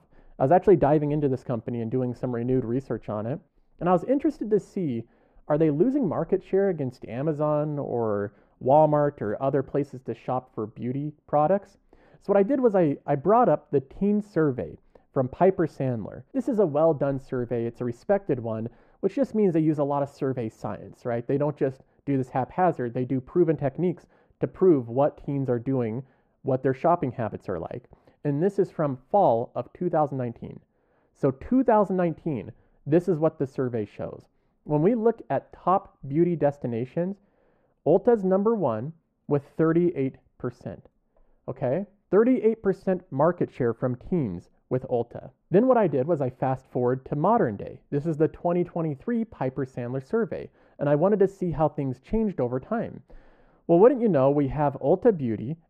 I was actually diving into this company and doing some renewed research on it. And I was interested to see are they losing market share against Amazon or Walmart or other places to shop for beauty products? So, what I did was I, I brought up the teen survey from Piper Sandler. This is a well-done survey, it's a respected one, which just means they use a lot of survey science, right? They don't just do this haphazard, they do proven techniques to prove what teens are doing, what their shopping habits are like. And this is from fall of 2019. So 2019, this is what the survey shows. When we look at top beauty destinations, Ulta's number 1 with 38%. Okay? 38% market share from teens. With Ulta. Then, what I did was I fast forward to modern day. This is the 2023 Piper Sandler survey, and I wanted to see how things changed over time. Well, wouldn't you know, we have Ulta Beauty